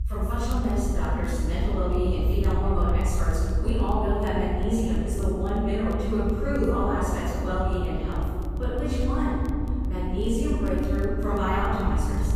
From functional medicine doctors to mental well-being and female hormone experts, we all know that magnesium is the one mineral to improve all aspects of well-being and health. But which one? Magnesium Breakthrough from BioOptimizers,